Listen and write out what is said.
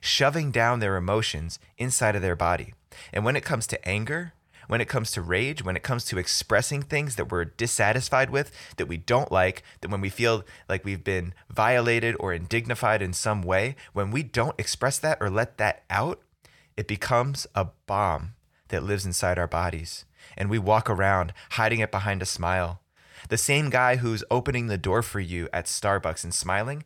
shoving down their emotions inside of their body. And when it comes to anger, when it comes to rage, when it comes to expressing things that we're dissatisfied with, that we don't like, that when we feel like we've been violated or indignified in some way, when we don't express that or let that out, it becomes a bomb that lives inside our bodies. And we walk around hiding it behind a smile. The same guy who's opening the door for you at Starbucks and smiling